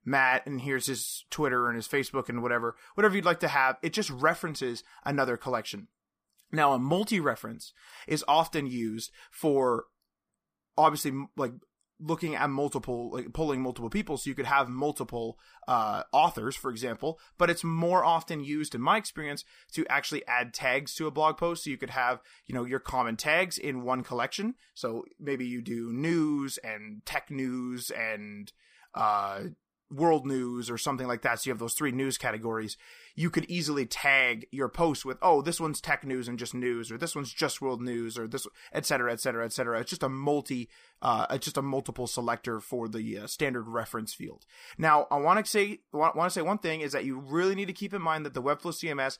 Matt and here's his Twitter and his Facebook and whatever whatever you'd like to have, it just references another collection now a multi reference is often used for obviously like looking at multiple like pulling multiple people so you could have multiple uh authors, for example, but it's more often used in my experience to actually add tags to a blog post so you could have you know your common tags in one collection, so maybe you do news and tech news and uh World news or something like that. So you have those three news categories. You could easily tag your post with, "Oh, this one's tech news and just news," or "This one's just world news," or this, etc., etc., etc. It's just a multi, uh, it's just a multiple selector for the uh, standard reference field. Now, I want to say, want to say one thing is that you really need to keep in mind that the Webflow CMS